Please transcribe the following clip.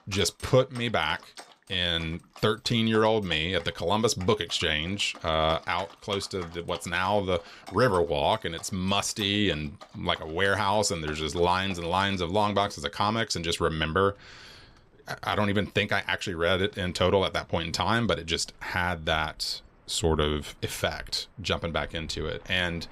just put me back in 13-year-old me at the columbus book exchange uh, out close to the, what's now the river walk and it's musty and like a warehouse and there's just lines and lines of long boxes of comics and just remember i don't even think i actually read it in total at that point in time but it just had that sort of effect jumping back into it and